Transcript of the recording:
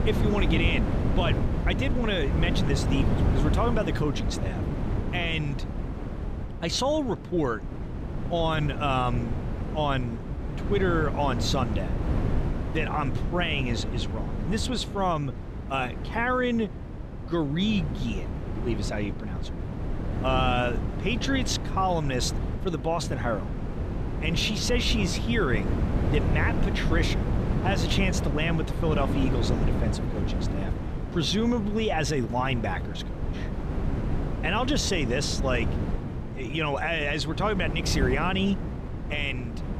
If you want to get in, but I did want to mention this, to the Eagles, because we're talking about the coaching staff, and I saw a report on um on Twitter on Sunday. That I'm praying is is wrong, and this was from uh, Karen Garigian, I believe is how you pronounce her name, uh, Patriots columnist for the Boston Herald, and she says she's hearing that Matt Patricia has a chance to land with the Philadelphia Eagles on the defensive coaching staff, presumably as a linebackers coach. And I'll just say this: like, you know, as, as we're talking about Nick Sirianni and